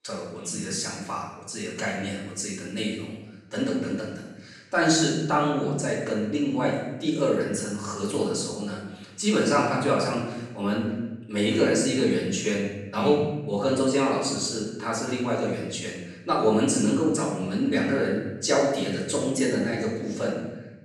我自己的想法，我自己的概念，我自己的内容等等等等的。但是当我在跟另外第二人称合作的时候呢，基本上他就好像我们每一个人是一个圆圈，然后我跟周建阳老师是，他是另外一个圆圈，那我们只能够找我们两个人交叠的中间的那一个部分。